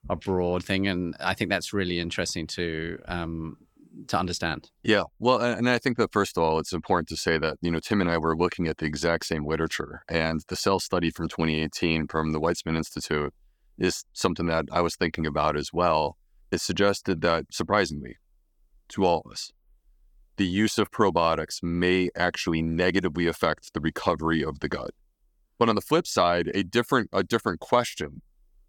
a broad thing? And I think that's really interesting to um, to understand. Yeah. Well, and I think that first of all, it's important to say that you know Tim and I were looking at the exact same literature, and the cell study from twenty eighteen from the Weizmann Institute is something that I was thinking about as well. It suggested that surprisingly. To all of us, the use of probiotics may actually negatively affect the recovery of the gut. But on the flip side, a different, a different question